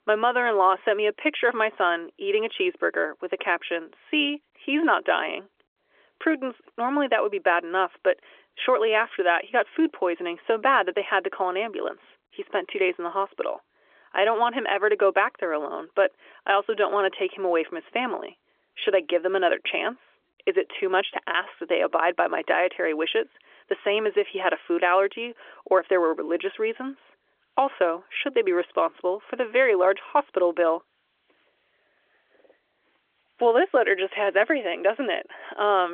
my mother-in-law sent me a picture of my son eating a cheeseburger with a caption, "See, he's not dying." Prudence, normally that would be bad enough, but shortly after that, he got food poisoning so bad that they had to call an ambulance. He spent two days in the hospital. I don't want him ever to go back there alone, but I also don't want to take him away from his family. Should I give them another chance? Is it too much to ask that they abide by my dietary wishes, the same as if he had a food allergy or if there were religious reasons? Also, should they be responsible for the very large hospital bill? Well, this letter just has everything, doesn't it?